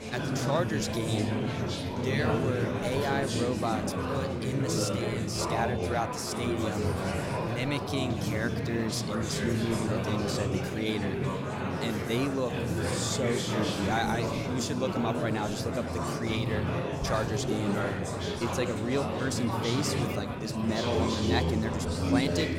at the Chargers game. There were AI robots put in the stands, scattered throughout the stadium, mimicking characters in this new movie that Daniel said the creator. And they look so creepy. I, I you should look them up right now. Just look up the creator Chargers game. It's like a real person face with like this metal on their neck, and they're just planted